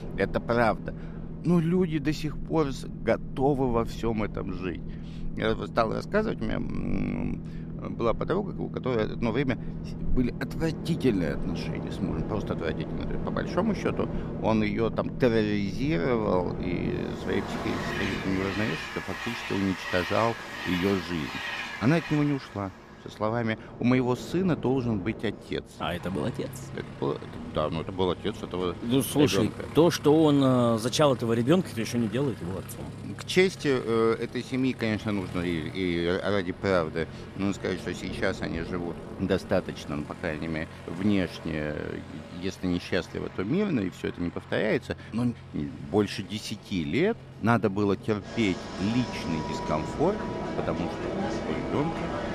Это правда. Но люди до сих пор готовы во всем этом жить. Я стал рассказывать, у меня была подруга, у которой одно время были отвратительные отношения с мужем, просто отвратительные. То есть, по большому счету, он ее там терроризировал и своей психической неуравновешенностью фактически уничтожал ее жизнь. Она от него не ушла, со словами, у моего сына должен быть отец. А это был отец? Это был, это, да, ну это был отец этого ну, слушай, ребенка. то, что он э, зачал этого ребенка, это еще не делает его отцом. К чести э, этой семьи, конечно, нужно, и, и ради правды, нужно сказать, что сейчас они живут достаточно, ну, по крайней мере, внешне, если не счастливо, то мирно, и все это не повторяется. Но больше десяти лет надо было терпеть личный дискомфорт, потому что у ребенка